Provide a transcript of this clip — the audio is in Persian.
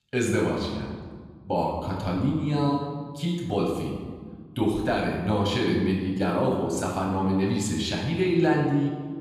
ازدواج کرد با کاتالینیا کیت بولفین دختر ناشر ملیگراو و سفرنامه نویس شهیر ایلندی